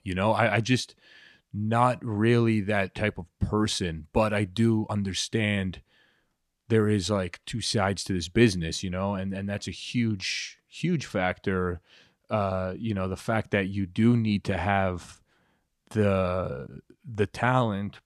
you know i, I just not really that type of person but i do understand there is like two sides to this business you know and and that's a huge huge factor uh, you know the fact that you do need to have the the talent,